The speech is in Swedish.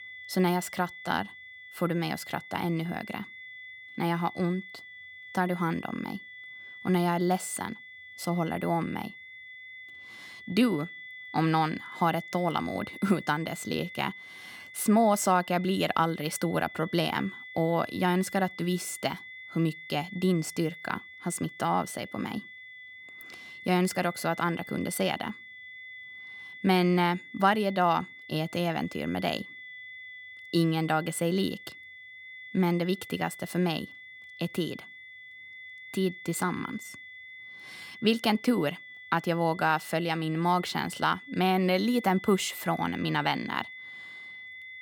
Så när jag skrattar får du mig att skratta ännu högre. När jag har ont tar du hand om mig och när jag är ledsen så håller du om mig. Du, om någon, har ett tålamod utan dess lika, Små saker blir aldrig stora problem och jag önskar att du visste hur mycket din styrka har smittat av sig på mig. Jag önskar också att andra kunde se det. Men varje dag är ett äventyr med dig. Ingen dag är sig lik. Men det viktigaste för mig är tid tid tillsammans. Vilken tur att jag vågar följa min magkänsla med en liten push från mina vänner.